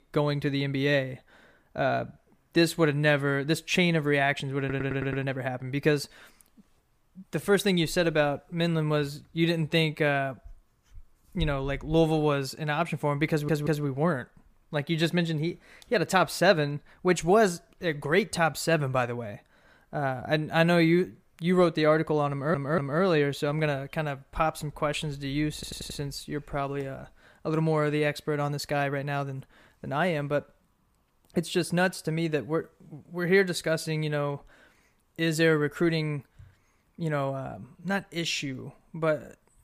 going to the NBA, uh, this would have never, this chain of reactions would have never happened because. The first thing you said about Minlin was you didn't think uh, you know, like Louville was an option for him because we weren't. Like you just mentioned he he had a top seven, which was a great top seven by the way. Uh, and I know you you wrote the article on him earlier, so I'm gonna kind of pop some questions to you since you're probably a, a little more of the expert on this guy right now than than I am, but it's just nuts to me that we're we're here discussing, you know, is there a recruiting you know, um, not issue, but